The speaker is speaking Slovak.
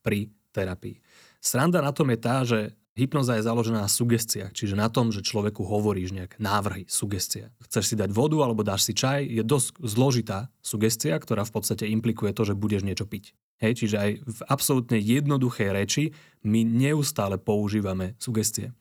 pri terapii. Sranda na tom je tá, že hypnoza je založená na sugestiach, čiže na tom, že človeku hovoríš nejaké návrhy, sugestia. Chceš si dať vodu alebo dáš si čaj, je dosť zložitá sugestia, ktorá v podstate implikuje to, že budeš niečo piť. Hej, čiže aj v absolútne jednoduchej reči my neustále používame sugestie.